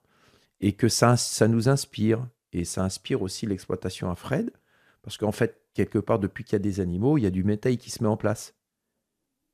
et que ça, ça nous inspire. Et ça inspire aussi l'exploitation à Fred, parce qu'en fait, quelque part, depuis qu'il y a des animaux, il y a du méthyl qui se met en place.